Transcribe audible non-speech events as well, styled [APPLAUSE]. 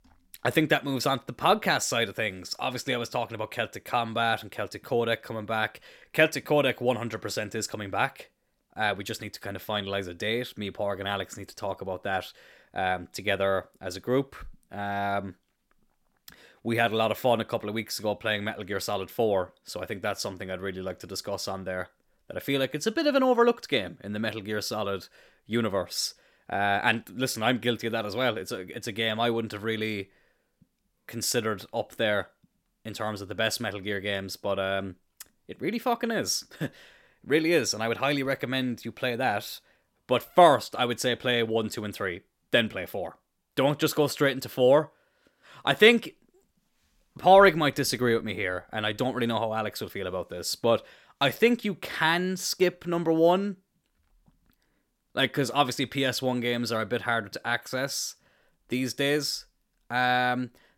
I think that moves on to the podcast side of things. Obviously, I was talking about Celtic Combat and Celtic Kodak coming back. Celtic Kodak, one hundred percent, is coming back. Uh, we just need to kind of finalize a date. Me, Park, and Alex need to talk about that um, together as a group. Um, we had a lot of fun a couple of weeks ago playing Metal Gear Solid Four, so I think that's something I'd really like to discuss on there. That I feel like it's a bit of an overlooked game in the Metal Gear Solid universe. Uh, and listen, I'm guilty of that as well. It's a it's a game I wouldn't have really considered up there in terms of the best metal gear games but um it really fucking is [LAUGHS] it really is and i would highly recommend you play that but first i would say play one two and three then play four don't just go straight into four i think porig might disagree with me here and i don't really know how alex would feel about this but i think you can skip number one like because obviously ps1 games are a bit harder to access these days um